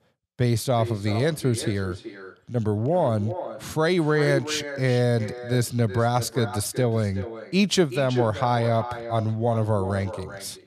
based off of the answers here number one, Frey Ranch and this Nebraska Distilling, each of them were high up on one of our rankings.